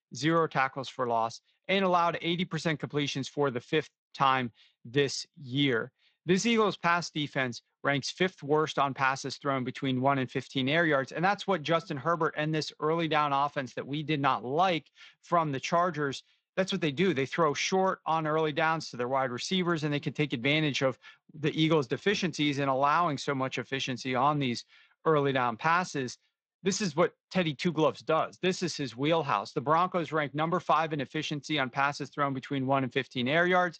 zero tackles for loss, and allowed 80% completions for the fifth time this year. This Eagles' pass defense. Ranks fifth worst on passes thrown between one and 15 air yards. And that's what Justin Herbert and this early down offense that we did not like from the Chargers. That's what they do. They throw short on early downs to their wide receivers and they can take advantage of the Eagles' deficiencies in allowing so much efficiency on these early down passes. This is what Teddy Two Gloves does. This is his wheelhouse. The Broncos rank number five in efficiency on passes thrown between one and 15 air yards.